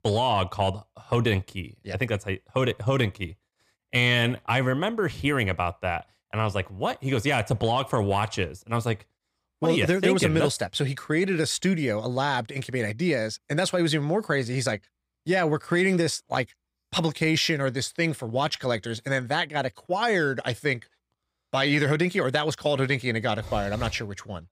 blog called hodinkey yeah. i think that's how he, and i remember hearing about that and i was like what he goes yeah it's a blog for watches and i was like well, there, there was a middle that? step. So he created a studio, a lab to incubate ideas, and that's why he was even more crazy. He's like, "Yeah, we're creating this like publication or this thing for watch collectors," and then that got acquired, I think, by either Hodinkee or that was called Hodinkee and it got acquired. I'm not sure which one.